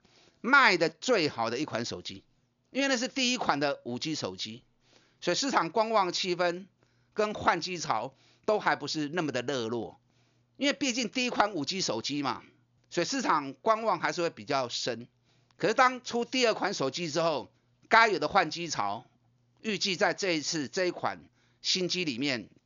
卖的最好的一款手机，因为那是第一款的五 G 手机，所以市场观望气氛跟换机潮都还不是那么的热络，因为毕竟第一款五 G 手机嘛，所以市场观望还是会比较深。可是当出第二款手机之后，该有的换机潮预计在这一次这一款新机里面